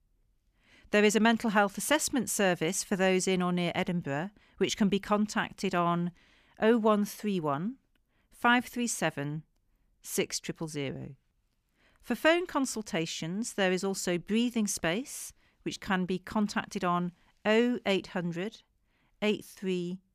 There is a mental health assessment service for those in or near Edinburgh, which can be contacted on 0131 537 600. For phone consultations, there is also Breathing Space, which can be contacted on 0800